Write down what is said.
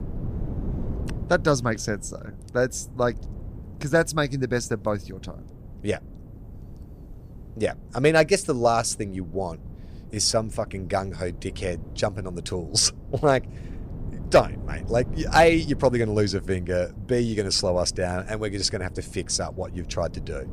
That does make sense though. That's like cuz that's making the best of both your time. Yeah. Yeah. I mean I guess the last thing you want is some fucking gung-ho dickhead jumping on the tools. like don't mate. Like A you're probably going to lose a finger, B you're going to slow us down and we're just going to have to fix up what you've tried to do.